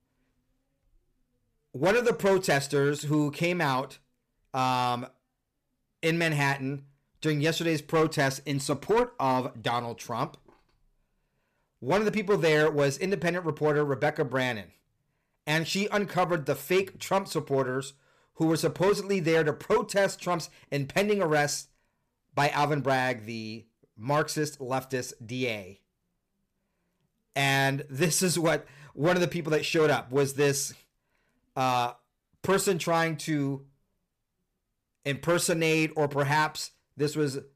one of the protesters who came out um, in Manhattan. During yesterday's protest in support of Donald Trump, one of the people there was independent reporter Rebecca Brannon. And she uncovered the fake Trump supporters who were supposedly there to protest Trump's impending arrest by Alvin Bragg, the Marxist leftist DA. And this is what one of the people that showed up was this uh, person trying to impersonate or perhaps. This was